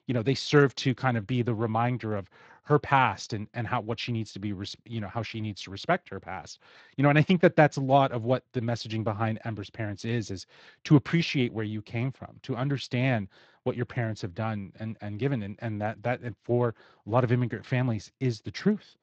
you know, they serve to kind of be the reminder of her past and and how what she needs to be, res- you know, how she needs to respect her past, you know. And I think that that's a lot of what the messaging behind Ember's parents is: is to appreciate where you came from, to understand what Your parents have done and, and given, and, and that, that and for a lot of immigrant families is the truth,